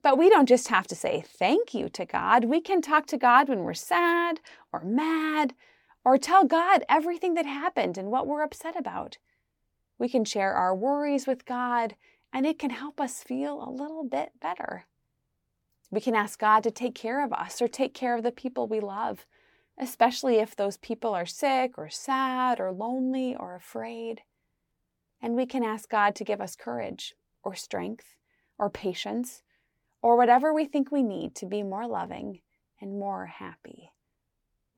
But we don't just have to say thank you to God. We can talk to God when we're sad or mad or tell God everything that happened and what we're upset about. We can share our worries with God, and it can help us feel a little bit better. We can ask God to take care of us or take care of the people we love, especially if those people are sick or sad or lonely or afraid. And we can ask God to give us courage or strength or patience or whatever we think we need to be more loving and more happy.